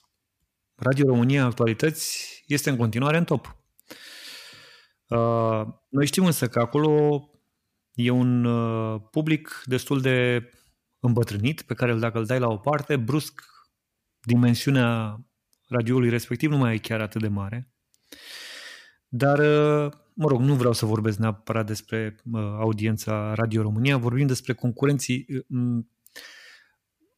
Radio România Actualități este în continuare în top. Uh, noi știm însă că acolo e un public destul de îmbătrânit, pe care dacă îl dai la o parte, brusc Dimensiunea radioului respectiv nu mai e chiar atât de mare. Dar, mă rog, nu vreau să vorbesc neapărat despre audiența Radio România, vorbim despre concurenții.